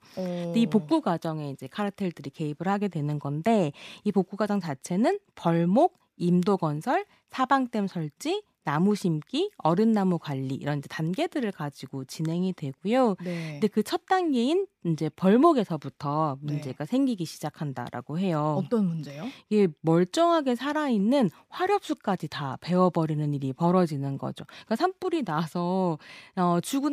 이 복구 과정에 이제 카르텔들이 개입을 하게 되는 건데 이 복구 과정 자체는 벌목, 임도 건설, 사방댐 설치 나무 심기, 어른 나무 관리 이런 이제 단계들을 가지고 진행이 되고요. 네. 근데 그첫 단계인 이제 벌목에서부터 문제가 네. 생기기 시작한다라고 해요. 어떤 문제요? 이게 멀쩡하게 살아있는 화력수까지다 베어버리는 일이 벌어지는 거죠. 그러니까 산불이 나서 어,